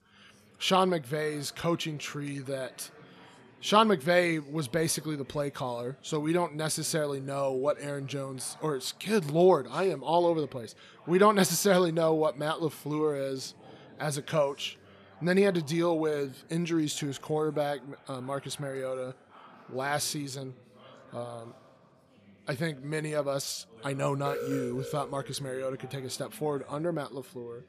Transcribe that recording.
Sean McVay's coaching tree that – Sean McVay was basically the play caller, so we don't necessarily know what Aaron Jones or it's, Good Lord, I am all over the place. We don't necessarily know what Matt Lafleur is as a coach, and then he had to deal with injuries to his quarterback uh, Marcus Mariota last season. Um, I think many of us, I know not you, thought Marcus Mariota could take a step forward under Matt Lafleur,